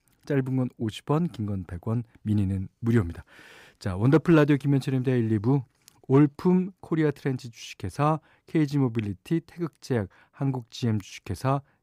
짧은 건 50원, 긴건 100원, 미니는 무료입니다. 자, 원더풀 라디오 김현철입니다 1, 2부, 올품 코리아 트렌치 주식회사, KG모빌리티, 태극제약, 한국GM 주식회사,